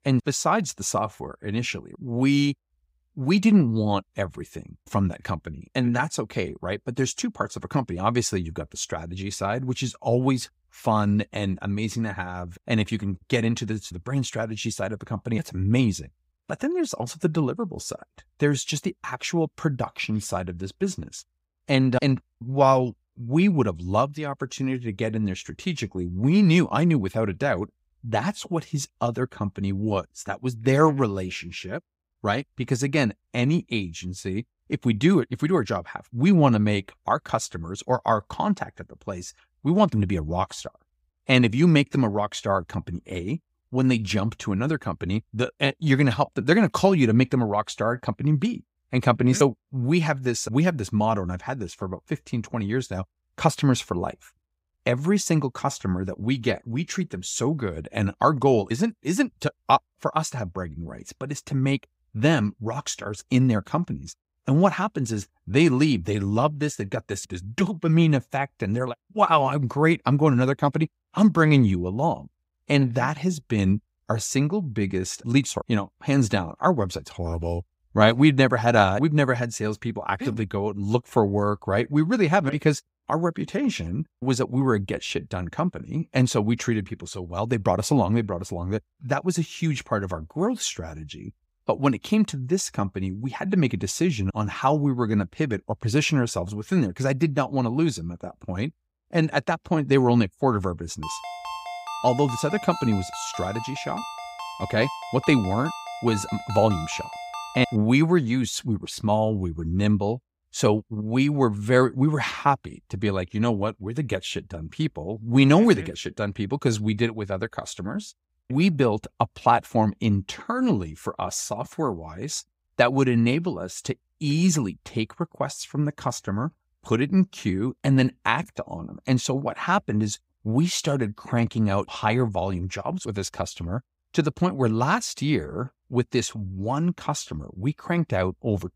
and besides the software initially we we didn't want everything from that company and that's okay right but there's two parts of a company obviously you've got the strategy side which is always fun and amazing to have and if you can get into this, the the brain strategy side of the company it's amazing but then there's also the deliverable side. There's just the actual production side of this business. And, and while we would have loved the opportunity to get in there strategically, we knew, I knew without a doubt, that's what his other company was. That was their relationship, right? Because again, any agency, if we do it, if we do our job half, we want to make our customers or our contact at the place, we want them to be a rock star. And if you make them a rock star company A. When they jump to another company, the, uh, you're going to help them. They're going to call you to make them a rock star at company B and companies. So we have this, we have this model and I've had this for about 15, 20 years now, customers for life. Every single customer that we get, we treat them so good. And our goal isn't, isn't to, uh, for us to have bragging rights, but is to make them rock stars in their companies. And what happens is they leave. They love this. They've got this, this dopamine effect and they're like, wow, I'm great. I'm going to another company. I'm bringing you along. And that has been our single biggest lead source. You know, hands down, our website's horrible, right? We've never had a, we've never had salespeople actively go and look for work, right? We really haven't because our reputation was that we were a get shit done company. And so we treated people so well. They brought us along. They brought us along. That was a huge part of our growth strategy. But when it came to this company, we had to make a decision on how we were going to pivot or position ourselves within there because I did not want to lose them at that point. And at that point, they were only a quarter of our business. Although this other company was a strategy shop, okay, what they weren't was a volume shop, and we were used. We were small, we were nimble, so we were very. We were happy to be like, you know what? We're the get shit done people. We know okay. we're the get shit done people because we did it with other customers. We built a platform internally for us, software wise, that would enable us to easily take requests from the customer, put it in queue, and then act on them. And so what happened is. We started cranking out higher volume jobs with this customer to the point where last year, with this one customer, we cranked out over